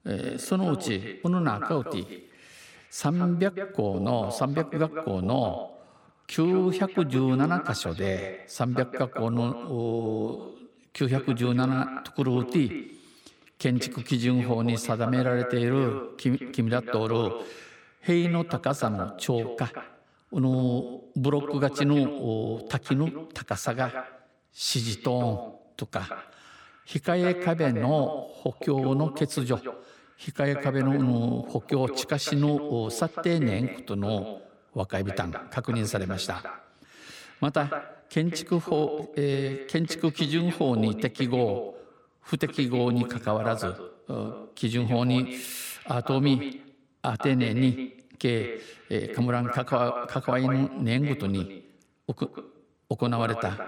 そのうちおの中を300校の300学校の917箇所で300学校の917ところを建築基準法に定められている君っとおる塀の高さの超過のブロックがちの滝の高さがシジトーンとか。控え壁の補強の欠如控え壁の補強近しの査定年ごとの若いビタン確認されましたまた建築,法、えー、建築基準法に適合不適合に関わらず、えー、基準法に後見丁寧に計、えー、カムラン関わ,関わりの年ごとに行われた